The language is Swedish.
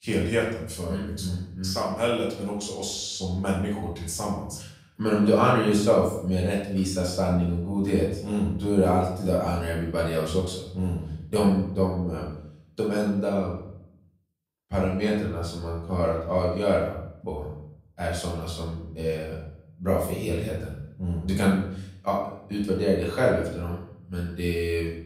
helheten, för mm, liksom, mm, mm. samhället men också oss som människor tillsammans. Men om du ja. honor yourself med rättvisa, sanning och godhet, mm. då är det alltid att honor everybody else också. Mm. De, de, de enda, Parametrarna som man har att avgöra på är sådana som är bra för helheten. Mm. Du kan ja, utvärdera dig själv efter dem, men det